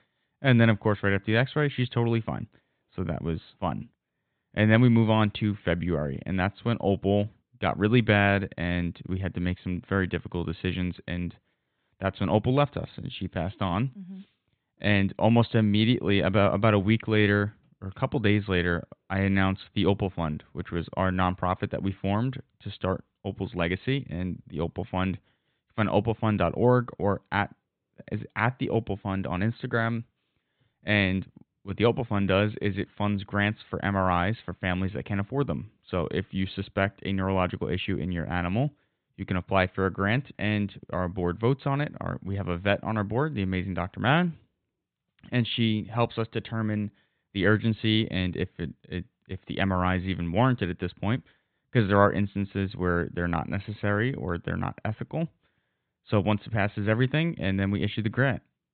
And then, of course, right after the X ray, she's totally fine. So that was fun. And then we move on to February, and that's when Opal. Got really bad, and we had to make some very difficult decisions. And that's when Opal left us, and she passed on. Mm-hmm. And almost immediately, about about a week later or a couple days later, I announced the Opal Fund, which was our nonprofit that we formed to start Opal's legacy. And the Opal Fund, you can find Opal Fund or at is at the Opal Fund on Instagram. And. What the Opal Fund does is it funds grants for MRIs for families that can't afford them. So if you suspect a neurological issue in your animal, you can apply for a grant, and our board votes on it. Our, we have a vet on our board, the amazing Dr. Mann, and she helps us determine the urgency and if, it, it, if the MRI is even warranted at this point, because there are instances where they're not necessary or they're not ethical. So once it passes everything, and then we issue the grant.